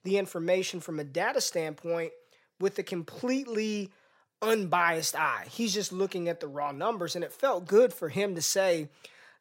the information from a data standpoint with a completely unbiased eye. He's just looking at the raw numbers and it felt good for him to say